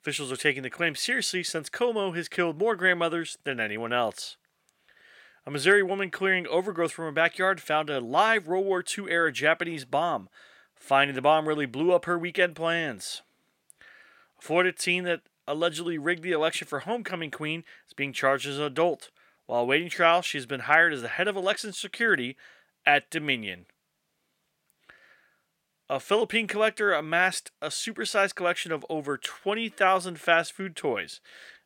are taking the claim seriously since Cuomo has killed more grandmothers than anyone else. A Missouri woman clearing overgrowth from her backyard found a live World War II era Japanese bomb. Finding the bomb really blew up her weekend plans. A Florida teen that allegedly rigged the election for Homecoming Queen is being charged as an adult. While awaiting trial, she has been hired as the head of election security at Dominion. A Philippine collector amassed a supersized collection of over 20,000 fast food toys.